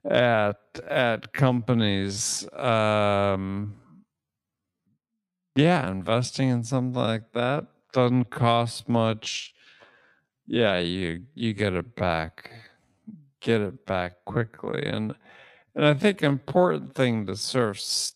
at at companies. Um, yeah, investing in something like that doesn't cost much. Yeah, you you get it back, get it back quickly, and and I think important thing to sort of, even